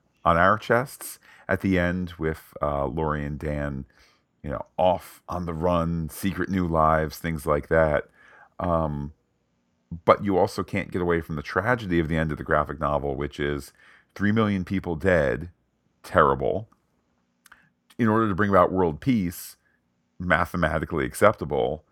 on our chests at the end with uh, lori and dan, you know, off on the run, secret new lives, things like that. Um, but you also can't get away from the tragedy of the end of the graphic novel, which is three million people dead. terrible. in order to bring about world peace, mathematically acceptable,